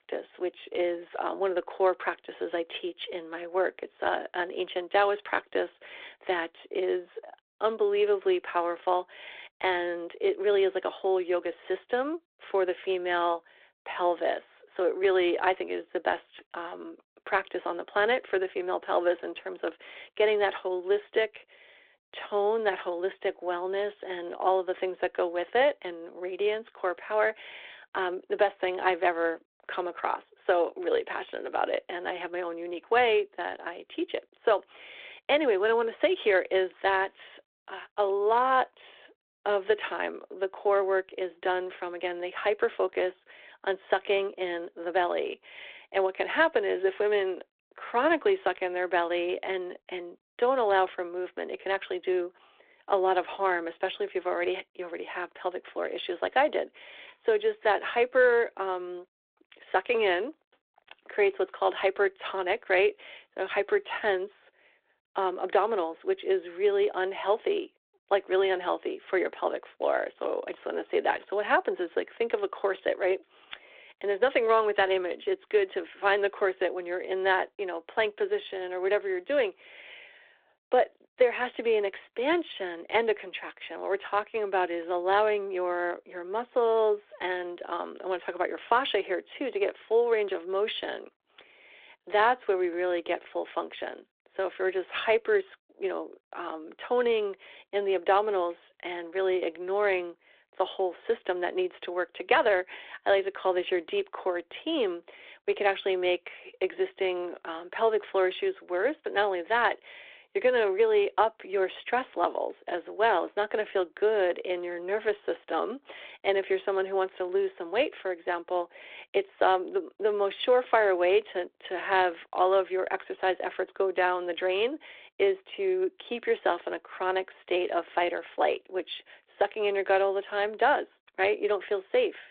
which is uh, one of the core practices I teach in my work. It's uh, an ancient Taoist practice that is unbelievably powerful. And it really is like a whole yoga system for the female pelvis. So it really, I think, is the best um, practice on the planet for the female pelvis in terms of getting that holistic. Tone, that holistic wellness, and all of the things that go with it, and radiance, core power, um, the best thing I've ever come across. So, really passionate about it. And I have my own unique way that I teach it. So, anyway, what I want to say here is that uh, a lot of the time, the core work is done from, again, the hyper focus on sucking in the belly. And what can happen is if women chronically suck in their belly and, and don't allow for movement it can actually do a lot of harm especially if you've already you already have pelvic floor issues like i did so just that hyper um, sucking in creates what's called hypertonic right the you know, hypertensive um, abdominals which is really unhealthy like really unhealthy for your pelvic floor so i just want to say that so what happens is like think of a corset right and there's nothing wrong with that image it's good to find the corset when you're in that you know plank position or whatever you're doing but there has to be an expansion and a contraction what we're talking about is allowing your, your muscles and um, i want to talk about your fascia here too to get full range of motion that's where we really get full function so if we're just hyper you know um, toning in the abdominals and really ignoring the whole system that needs to work together i like to call this your deep core team we could actually make existing um, pelvic floor issues worse but not only that you're gonna really up your stress levels as well. It's not gonna feel good in your nervous system. And if you're someone who wants to lose some weight, for example, it's um, the, the most surefire way to, to have all of your exercise efforts go down the drain is to keep yourself in a chronic state of fight or flight, which sucking in your gut all the time does, right? You don't feel safe.